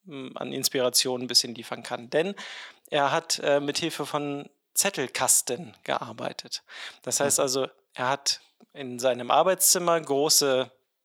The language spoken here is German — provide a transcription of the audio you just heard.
an Inspiration ein bisschen liefern kann. Denn er hat äh, mithilfe von Zettelkasten gearbeitet. Das heißt also, er hat in seinem Arbeitszimmer große